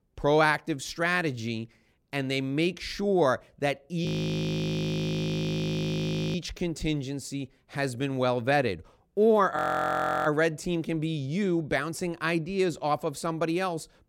proactive strategy. And they make sure that each contingency has been well vetted. Or a red team can be you bouncing ideas off of somebody else